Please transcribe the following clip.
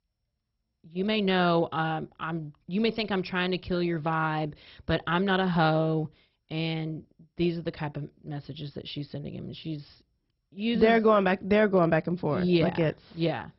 you may know um i'm you may think i'm trying to kill your vibe but i'm not a hoe and these are the type of messages that she's sending him and she's Uses, they're going back they're going back and forth yeah like it's yeah